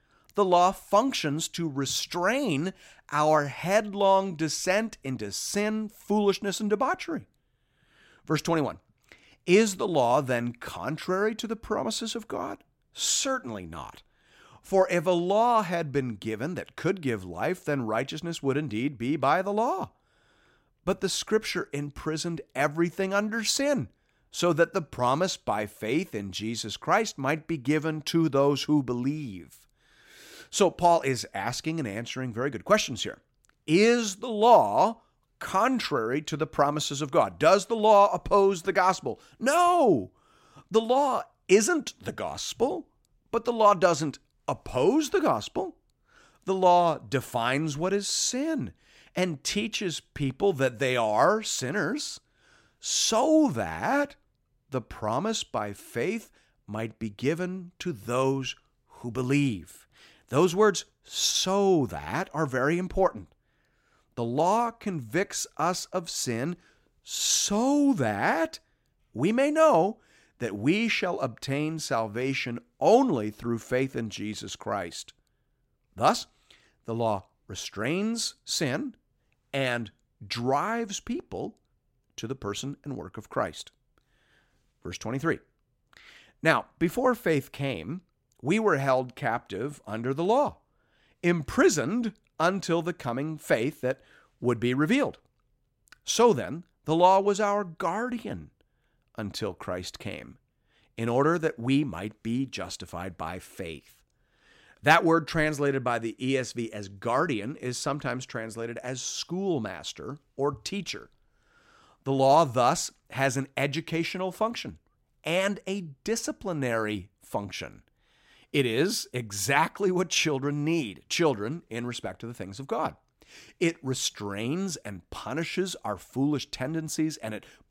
The law functions to restrain our headlong descent into sin, foolishness, and debauchery. Verse 21. Is the law then contrary to the promises of God? Certainly not. For if a law had been given that could give life, then righteousness would indeed be by the law. But the scripture imprisoned everything under sin, so that the promise by faith in Jesus Christ might be given to those who believe. So Paul is asking and answering very good questions here. Is the law Contrary to the promises of God. Does the law oppose the gospel? No! The law isn't the gospel, but the law doesn't oppose the gospel. The law defines what is sin and teaches people that they are sinners so that the promise by faith might be given to those who believe. Those words, so that, are very important. The law convicts us of sin so that we may know that we shall obtain salvation only through faith in Jesus Christ. Thus, the law restrains sin and drives people to the person and work of Christ. Verse 23. Now, before faith came, we were held captive under the law, imprisoned. Until the coming faith that would be revealed. So then, the law was our guardian until Christ came, in order that we might be justified by faith. That word translated by the ESV as guardian is sometimes translated as schoolmaster or teacher. The law thus has an educational function and a disciplinary function. It is exactly what children need, children in respect to the things of God. It restrains and punishes our foolish tendencies, and it